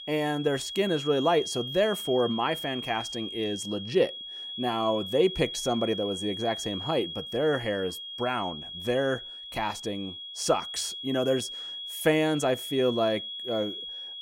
and their skin is really light so therefore my fan casting is legit now, they picked somebody that was the exact same height, but their hair is brown. Their casting sucks. You know, there's fans I feel like uh,